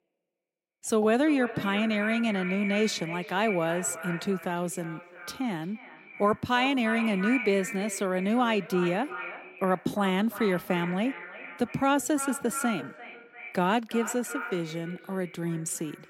So, whether you're pioneering in a new nation like I was in 2010, or pioneering a new business or a new idea or a plan for your family, the process is the same. God gives us a vision or a dream seed.